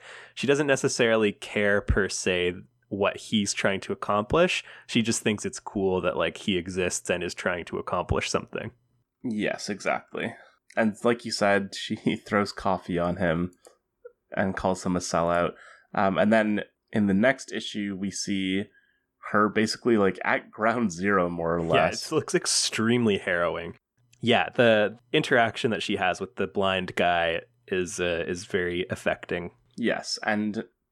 she doesn't necessarily care per se what he's trying to accomplish. She just thinks it's cool that, like, he exists and is trying to accomplish something. Yes, exactly. And, like you said, she throws coffee on him and calls him a sellout. Um, and then in the next issue, we see. Her basically like at Ground Zero, more or less. Yeah, it looks extremely harrowing. Yeah, the interaction that she has with the blind guy is uh, is very affecting. Yes, and